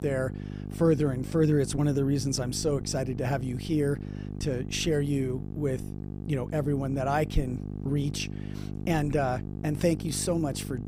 there further and further it's one of the reasons i'm so excited to have you here to share you with you know everyone that i can reach and uh, and thank you so much for